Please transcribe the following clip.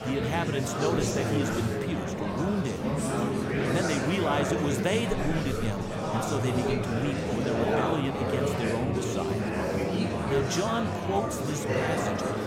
the inhabitants notice that he has been pierced or wounded. And then they realize it was they that wounded him, and so they begin to weep over their rebellion against their own Messiah. Now, John quotes this passage,